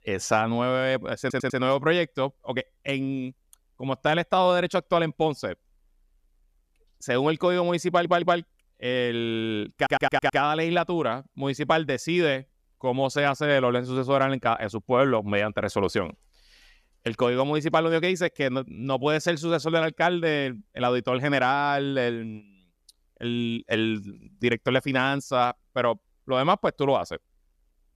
esa nueve, ese nuevo proyecto, okay, en, como está el Estado de Derecho actual en Ponce, según el Código Municipal, el, cada legislatura municipal decide cómo se hace el orden de sucesora en su pueblo mediante resolución. El Código Municipal lo único que dice es que no, no puede ser el sucesor del alcalde, el, el auditor general, el, el, el director de finanzas, pero lo demás, pues tú lo haces.